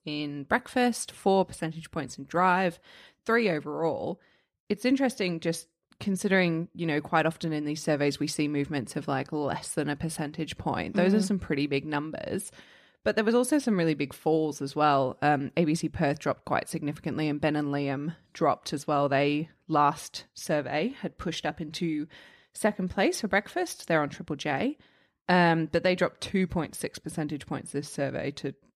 in breakfast, four percentage points in drive, three overall. It's interesting, just considering, you know, quite often in these surveys, we see movements of like less than a percentage point. Those mm. are some pretty big numbers. But there was also some really big falls as well. Um, ABC Perth dropped quite significantly, and Ben and Liam dropped as well. They last survey had pushed up into. Second place for breakfast. They're on Triple J, um, but they dropped two point six percentage points this survey to